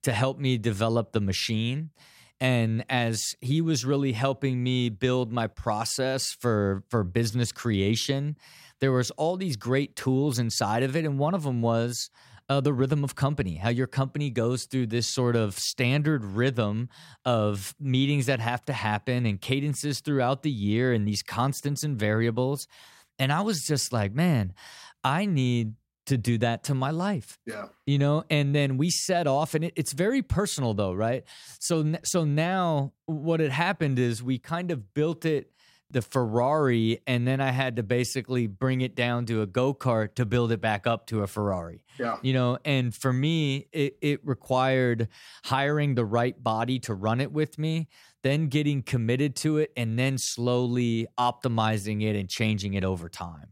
to help me develop the machine and as he was really helping me build my process for for business creation there was all these great tools inside of it and one of them was uh, the rhythm of company how your company goes through this sort of standard rhythm of meetings that have to happen and cadences throughout the year and these constants and variables and i was just like man i need to do that to my life. Yeah. You know, and then we set off and it, it's very personal though, right? So so now what it happened is we kind of built it the Ferrari and then I had to basically bring it down to a go-kart to build it back up to a Ferrari. Yeah. You know, and for me it it required hiring the right body to run it with me, then getting committed to it and then slowly optimizing it and changing it over